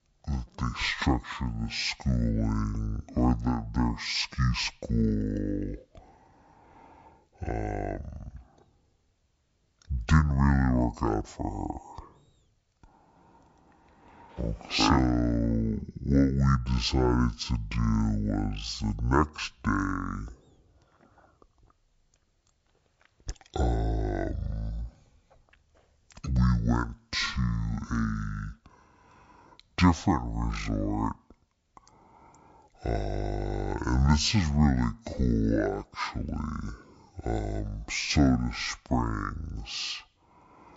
that they structure the schooling or that their ski school um, didn't really work out for her. Okay. so what we decided to do was the next day, um, we went to a different resort. Uh, and this is really cool, actually. Um, Soda Springs,